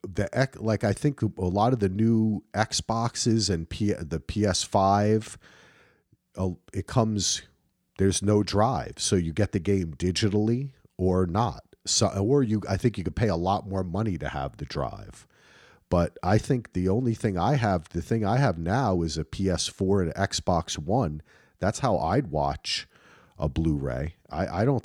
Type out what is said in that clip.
the like I think a lot of the new Xboxes and P, the PS5, it comes. There's no drive, so you get the game digitally or not. So, or you, I think you could pay a lot more money to have the drive. But I think the only thing I have, the thing I have now, is a PS4 and an Xbox One. That's how I'd watch a Blu-ray. I, I don't